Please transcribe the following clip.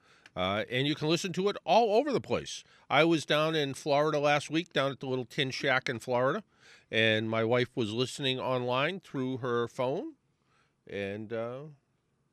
uh, and you can listen to it all over the place. I was down in Florida last week, down at the little tin shack in Florida, and my wife was listening online through her phone. And